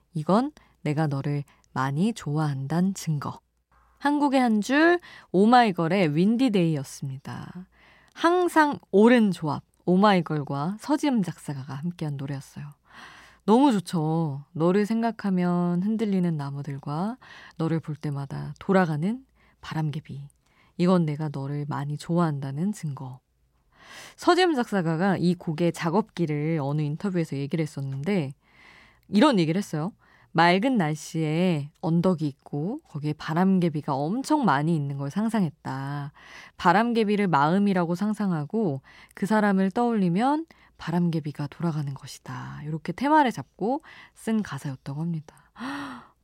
이건 내가 너를 많이 좋아한다는 증거. 한국의 한 줄, 오마이걸의 윈디데이 였습니다. 항상 옳은 조합, 오마이걸과 서지음 작사가가 함께한 노래였어요. 너무 좋죠. 너를 생각하면 흔들리는 나무들과 너를 볼 때마다 돌아가는 바람개비. 이건 내가 너를 많이 좋아한다는 증거. 서지음 작사가가 이 곡의 작업기를 어느 인터뷰에서 얘기를 했었는데, 이런 얘기를 했어요. 맑은 날씨에 언덕이 있고, 거기에 바람개비가 엄청 많이 있는 걸 상상했다. 바람개비를 마음이라고 상상하고, 그 사람을 떠올리면 바람개비가 돌아가는 것이다. 이렇게 테마를 잡고 쓴 가사였다고 합니다.